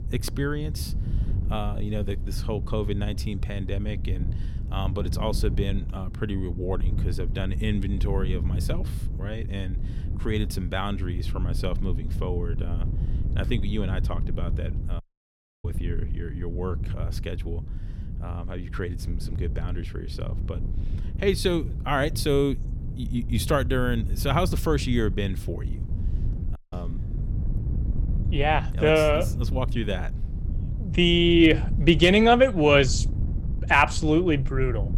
experience, uh, you know, the, this whole COVID nineteen pandemic, and um, but it's also been uh, pretty rewarding because I've done inventory of myself, right, and created some boundaries for myself moving forward. Uh, i think you and i talked about that um, with your your your work uh, schedule um, how you created some, some good boundaries for yourself but hey so all right so you, you start during so how's the first year been for you um, yeah, yeah let's, the, let's, let's walk through that the beginning of it was absolutely brutal